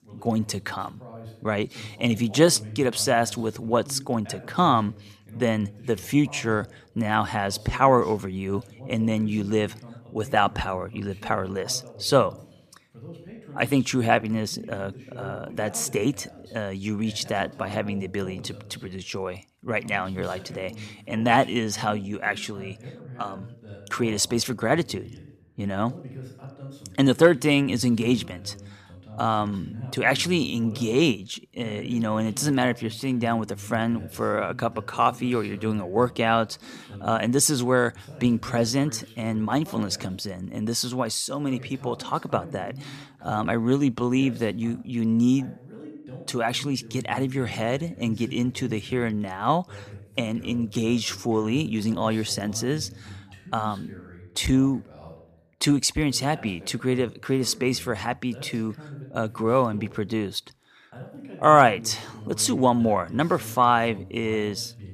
going to come Right. And if you just get obsessed with what's going to come, then the future now has power over you. And then you live without power, you live powerless. So I think true happiness, uh, uh, that state, uh, you reach that by having the ability to, to produce joy right now in your life today. And that is how you actually um, create a space for gratitude, you know? And the third thing is engagement. Um, to actually engage, uh, you know, and it doesn't matter if you're sitting down with a friend for a cup of coffee or you're doing a workout. Uh, and this is where being present and mindfulness comes in. And this is why so many people talk about that. Um, I really believe that you you need to actually get out of your head and get into the here and now and engage fully using all your senses um, to to experience happy to create a create a space for happy to. Uh, grow and be produced all right let's do one more number five is